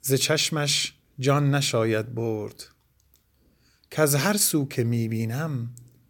ز چشمش جان نشاید برد که از هر سو که میبینم